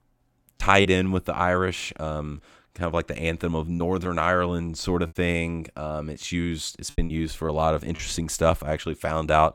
tied in with the irish um Kind of like the anthem of Northern Ireland sort of thing. Um it's used it's been used for a lot of interesting stuff. I actually found out